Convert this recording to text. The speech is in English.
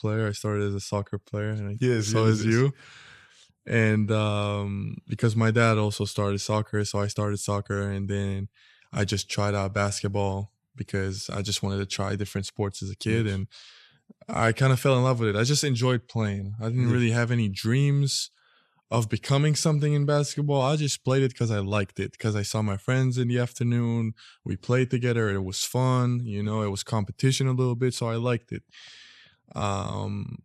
I started as a soccer player and I yes, so was is this. you. And um because my dad also started soccer, so I started soccer and then I just tried out basketball because I just wanted to try different sports as a kid yes. and I kinda of fell in love with it. I just enjoyed playing. I didn't mm-hmm. really have any dreams. Of becoming something in basketball, I just played it because I liked it. Because I saw my friends in the afternoon, we played together. It was fun, you know. It was competition a little bit, so I liked it. Um,